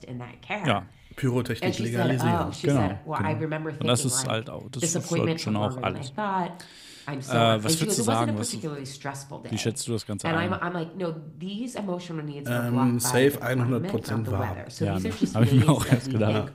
ja. Pyrotechnik legalisieren. Genau, genau. Und das ist halt auch, das ist halt schon auch alles. Äh, was würdest du sagen? Was, wie schätzt du das Ganze ein? Um, safe 100% warm. Ja, ne? Habe ich mir auch erst gedacht. Ja.